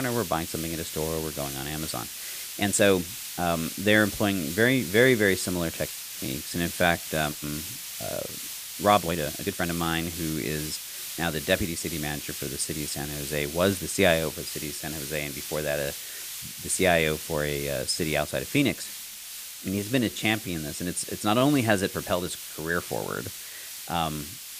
or we're buying something at a store or we're going on Amazon, and so um, they're employing very very very similar techniques, and in fact. Um, uh, Rob Lloyd, a, a good friend of mine, who is now the deputy city manager for the city of San Jose, was the CIO for the city of San Jose. And before that, uh, the CIO for a uh, city outside of Phoenix. And he's been a champion in this. And it's it's not only has it propelled his career forward, um,